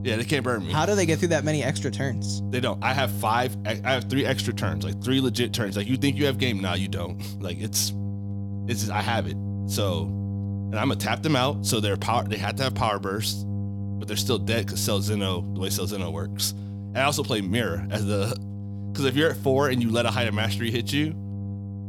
Yeah, they can't burn me. How do they get through that many extra turns? They don't. I have five. I have three extra turns, like three legit turns. Like you think you have game? now you don't. Like it's, it's. Just, I have it. So. And I'm gonna tap them out so they're power they had to have power Burst, but they're still dead because Cell Zeno, the way Cell Zeno works. And I also play mirror as the because if you're at four and you let a height of mastery hit you,